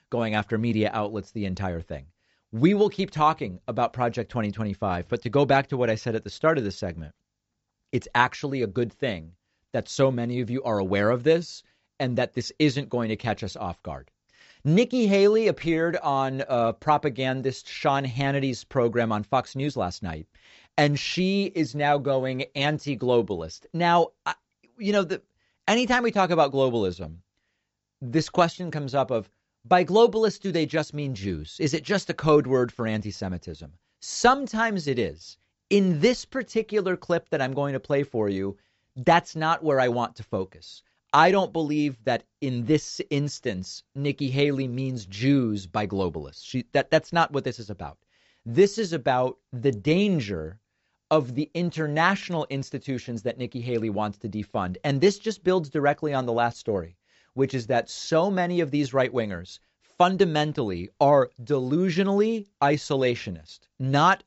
going after media outlets, the entire thing. We will keep talking about Project 2025, but to go back to what I said at the start of this segment, it's actually a good thing that so many of you are aware of this and that this isn't going to catch us off guard nikki haley appeared on a propagandist sean hannity's program on fox news last night and she is now going anti-globalist now you know the, anytime we talk about globalism this question comes up of by globalists do they just mean jews is it just a code word for anti-semitism sometimes it is in this particular clip that i'm going to play for you that's not where i want to focus I don't believe that in this instance, Nikki Haley means Jews by globalists. She, that, that's not what this is about. This is about the danger of the international institutions that Nikki Haley wants to defund. And this just builds directly on the last story, which is that so many of these right wingers fundamentally are delusionally isolationist, not